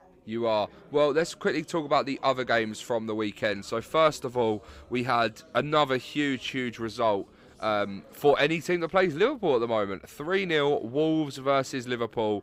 you are well let's quickly talk about the other games from the weekend so first of all we had another huge huge result um for any team that plays liverpool at the moment three 0 wolves versus liverpool